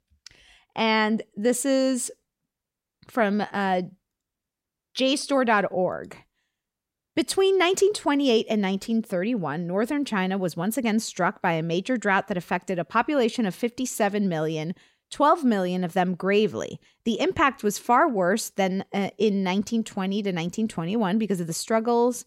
and this is from uh, jstor.org between 1928 and 1931 northern china was once again struck by a major drought that affected a population of 57 million 12 million of them gravely the impact was far worse than uh, in 1920 to 1921 because of the struggles